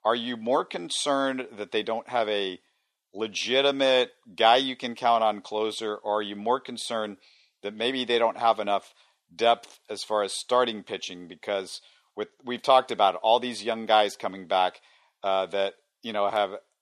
are you more concerned that they don't have a legitimate guy you can count on closer, or are you more concerned that maybe they don't have enough depth as far as starting pitching? Because with we've talked about it, all these young guys coming back uh, that you know have